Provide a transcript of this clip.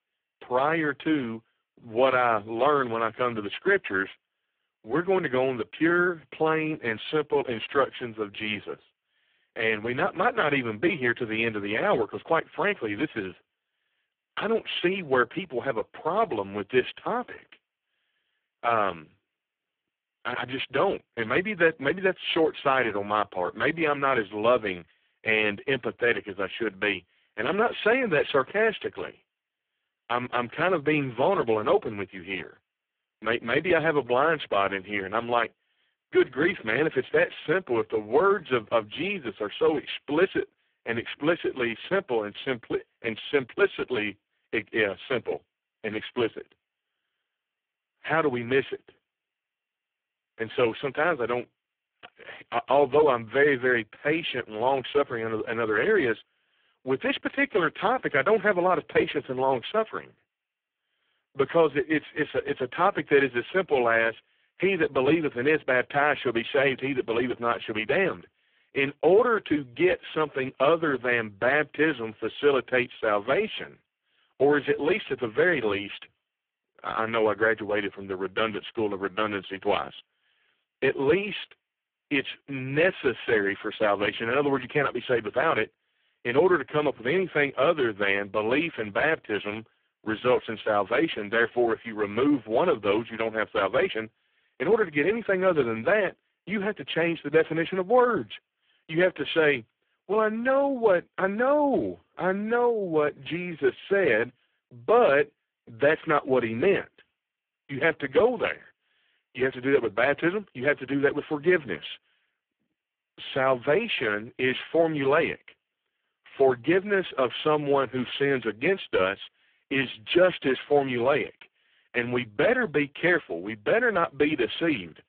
prior to what I learn when I come to the Scriptures, we're going to go on the pure, plain, and simple instructions of Jesus. And we not might not even be here to the end of the hour, because quite frankly, this is—I don't see where people have a problem with this topic. Um, I, I just don't, and maybe that maybe that's short sighted on my part. Maybe I'm not as loving and empathetic as I should be, and I'm not saying that sarcastically. I'm I'm kind of being vulnerable and open with you here. May, maybe I have a blind spot in here, and I'm like. Good grief, man! If it's that simple, if the words of of Jesus are so explicit and explicitly simple and simply and simplistically uh, simple and explicit, how do we miss it? And so sometimes I don't. I, I, although I'm very very patient and long suffering in, in other areas, with this particular topic, I don't have a lot of patience and long suffering because it, it's it's a, it's a topic that is as simple as. He that believeth and is baptized shall be saved. He that believeth not shall be damned. In order to get something other than baptism, facilitates salvation, or is at least at the very least, I know I graduated from the redundant school of redundancy twice. At least it's necessary for salvation. In other words, you cannot be saved without it. In order to come up with anything other than belief and baptism results in salvation, therefore, if you remove one of those, you don't have salvation. In order to get anything other than that, you have to change the definition of words. You have to say, "Well, I know what, I know. I know what Jesus said, but that's not what he meant." You have to go there. You have to do that with baptism, you have to do that with forgiveness. Salvation is formulaic. Forgiveness of someone who sins against us is just as formulaic and we better be careful we better not be deceived